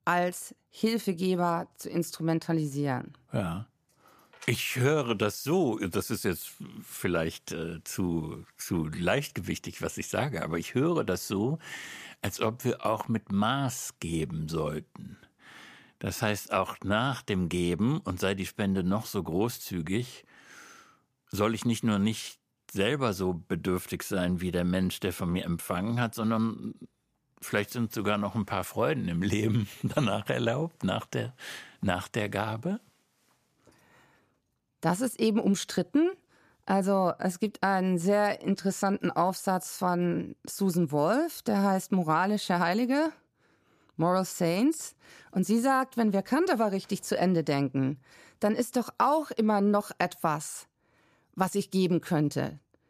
als Hilfegeber zu instrumentalisieren. Ja. Ich höre das so, das ist jetzt vielleicht zu, zu leichtgewichtig, was ich sage, aber ich höre das so, als ob wir auch mit Maß geben sollten. Das heißt, auch nach dem Geben und sei die Spende noch so großzügig, soll ich nicht nur nicht selber so bedürftig sein, wie der Mensch, der von mir empfangen hat, sondern vielleicht sind sogar noch ein paar Freuden im Leben danach erlaubt, nach der, nach der Gabe. Das ist eben umstritten. Also, es gibt einen sehr interessanten Aufsatz von Susan Wolf, der heißt Moralische Heilige, Moral Saints. Und sie sagt, wenn wir Kant aber richtig zu Ende denken, dann ist doch auch immer noch etwas, was ich geben könnte,